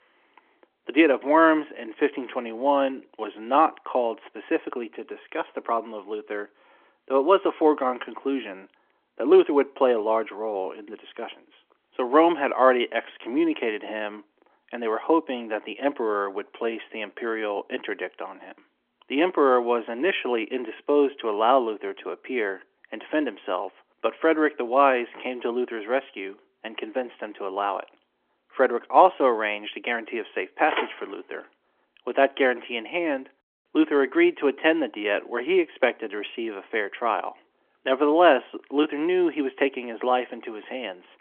The Diet of Worms in 1521 was not called specifically to discuss the problem of Luther, though it was a foregone conclusion that Luther would play a large role in the discussions. So Rome had already excommunicated him. And they were hoping that the Emperor would place the imperial interdict on him. The Emperor was initially indisposed to allow Luther to appear and defend himself, but Frederick the Wise came to Luther's rescue and convinced him to allow it. Frederick also arranged a guarantee of safe passage for Luther. With that guarantee in hand, Luther agreed to attend the diet, where he expected to receive a fair trial. Nevertheless, Luther knew he was taking his life into his hands.